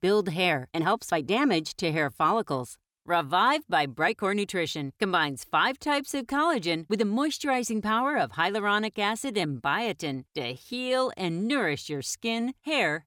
build hair and helps fight damage to hair follicles. Revive by Brightcore Nutrition combines five types of collagen with the moisturizing power of hyaluronic acid and biotin to heal and nourish your skin, hair,